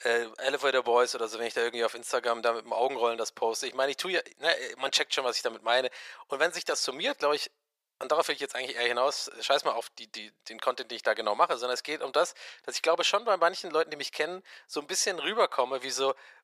äh, Elevator Boys oder so, wenn ich da irgendwie auf Instagram da mit dem Augenrollen das poste, ich meine, ich tue ja, na, man checkt schon, was ich damit meine. Und wenn sich das summiert, glaube ich, und darauf will ich jetzt eigentlich eher hinaus, scheiß mal auf die, die, den Content, den ich da genau mache, sondern es geht um das, dass ich glaube, schon bei manchen Leuten, die mich kennen, so ein bisschen rüberkomme, wie so,